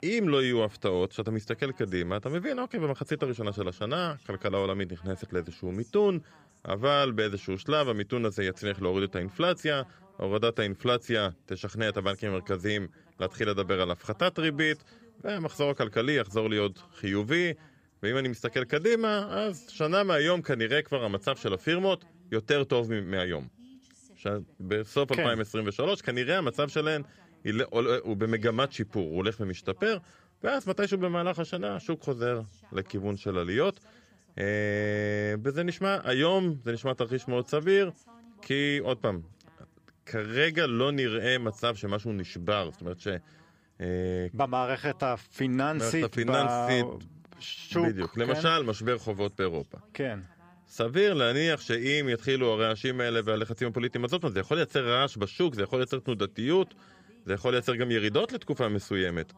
אם לא יהיו הפתעות, כשאתה מסתכל קדימה, אתה מבין, אוקיי, במחצית הראשונה של השנה, כלכלה עולמית נכנסת לאיזשהו מיתון, אבל באיזשהו שלב, המיתון הזה יצליח להוריד את האינפלציה, הורדת האינפלציה תשכנע את הבנקים המרכזיים להתחיל לדבר על הפחתת ריבית, והמחזור הכלכלי יחזור להיות חיובי, ואם אני מסתכל קדימה, אז שנה מהיום כנראה כבר המצב של הפירמות יותר טוב מהיום. בסוף כן. 2023, כנראה המצב שלהם הוא במגמת שיפור, הוא הולך ומשתפר, ואז מתישהו במהלך השנה השוק חוזר לכיוון של עליות. Ee, וזה נשמע, היום זה נשמע תרחיש מאוד סביר, כי עוד פעם, כרגע לא נראה מצב שמשהו נשבר, זאת אומרת ש... במערכת הפיננסית, במערכת הפיננסית בשוק. בדיוק. כן. למשל, משבר חובות באירופה. כן. סביר להניח שאם יתחילו הרעשים האלה והלחצים הפוליטיים, הזאת, זה יכול לייצר רעש בשוק, זה יכול לייצר תנודתיות, זה יכול לייצר גם ירידות לתקופה מסוימת,